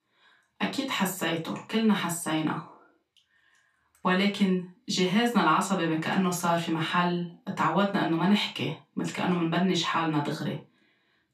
اكيد حسيته كلنا حسينا ولكن جهازنا العصبي كأنه صار في محل تعودنا انه ما نحكي مثل من كأنه منبنش حالنا دغري